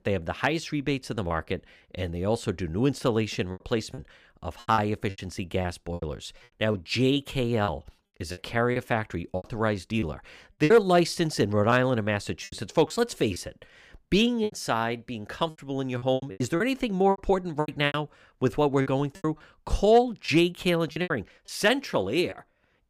They have the highest rebates in the market, and they also do new installation and replacement of high efficiency gas boilers. Now, JKL. Is a carrier factory authorized dealer. They're licensed in Rhode Island and Massachusetts. Folks, let's face it being inside, being comfortable in your home, is there anything more important right now with what we're going through? Call JKL Engineering. Central Air